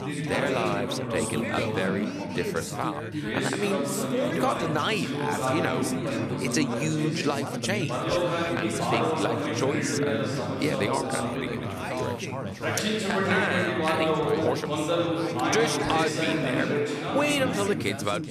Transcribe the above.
their lives have taken a very different path. And I mean, and you can't deny that, you know, it's a huge life change. And it's a big life choice. And yeah, they are kind of heading in a different direction. Uh, and Annie from Horsham Trish, I've been there. Wait until the kids have